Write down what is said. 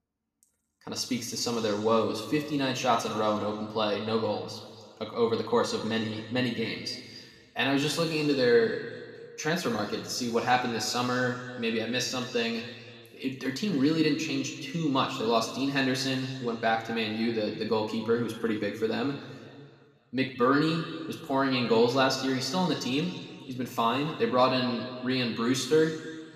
kind of speaks to some of their woes 59 shots in a row in open play no goals over the course of many, many games. And I was just looking into their transfer market to see what happened this summer. Maybe I missed something. It, their team really didn't change too much. They lost Dean Henderson, who went back to Man U, the, the goalkeeper, who was pretty big for them. McBurney was pouring in goals last year. He's still on the team. He's been fine. They brought in Rian Brewster.